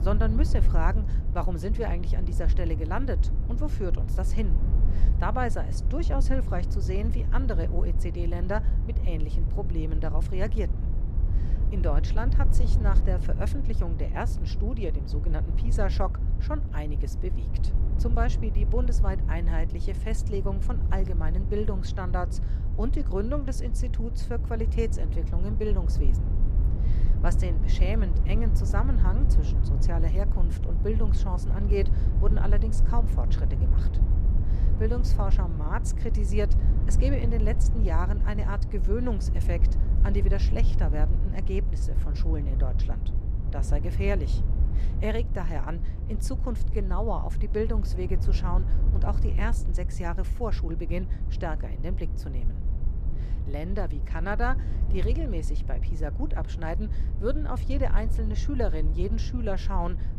sondern müsse fragen, warum sind wir eigentlich an dieser Stelle gelandet und wo führt uns das hin? Dabei sei es durchaus hilfreich zu sehen, wie andere OECD-Länder mit ähnlichen Problemen darauf reagierten. In Deutschland hat sich nach der Veröffentlichung der ersten Studie, dem sogenannten PISA-Schock, schon einiges bewegt, zum Beispiel die bundesweit einheitliche Festlegung von allgemeinen Bildungsstandards und die Gründung des Instituts für Qualitätsentwicklung im Bildungswesen. Was den beschämend engen Zusammenhang zwischen sozialer Herkunft und Bildungschancen angeht, wurden allerdings kaum Fortschritte gemacht. Bildungsforscher marz kritisiert, es gebe in den letzten Jahren eine Art Gewöhnungseffekt an die wieder schlechter werdenden Ergebnisse von Schulen in Deutschland. Das sei gefährlich. Er regt daher an, in Zukunft genauer auf die Bildungswege zu schauen und auch die ersten sechs Jahre vor Schulbeginn stärker in den Blick zu nehmen. Länder wie Kanada, die regelmäßig bei Pisa gut abschneiden, würden auf jede einzelne Schülerin, jeden Schüler schauen